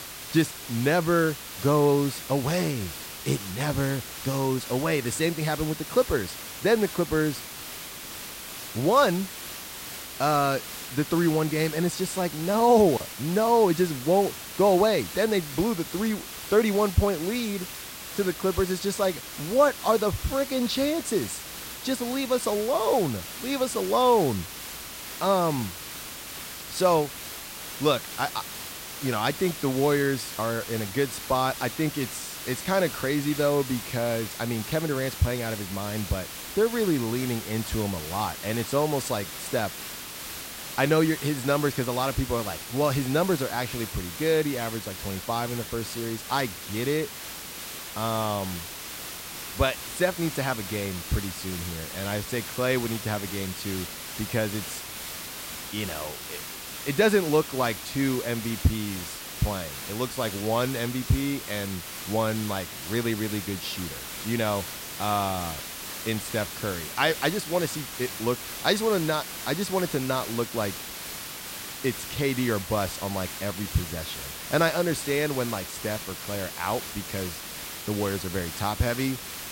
just never goes away. It never goes away. The same thing happened with the Clippers. Then the Clippers won uh, the 3 1 game, and it's just like, no, no, it just won't go away. Then they blew the three, 31 point lead to the Clippers it's just like what are the freaking chances just leave us alone leave us alone um so look I, I you know i think the warriors are in a good spot i think it's it's kind of crazy though because i mean kevin durant's playing out of his mind but they're really leaning into him a lot and it's almost like steph i know your his numbers cuz a lot of people are like well his numbers are actually pretty good he averaged like 25 in the first series i get it um, but Steph needs to have a game pretty soon here, and I say Clay would need to have a game too because it's you know it, it doesn't look like two MVPs playing. It looks like one MVP and one like really really good shooter. You know, uh, in Steph Curry, I I just want to see it look. I just want to not. I just want it to not look like it's KD or bust on like every possession. And I understand when like Steph or Clay are out because. The Warriors are very top heavy,